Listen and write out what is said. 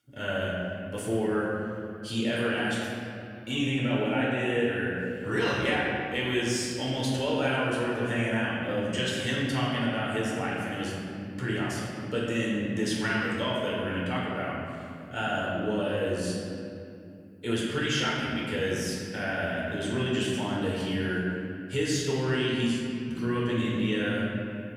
uh, before he ever asked. Anything about what I did or really? Yeah. It was almost 12 hours worth of hanging out of just him talking about his life and it was pretty awesome. But then this round of golf that we're going to talk about uh, was, it was pretty shocking because uh, it was really just fun to hear his story. He grew up in India,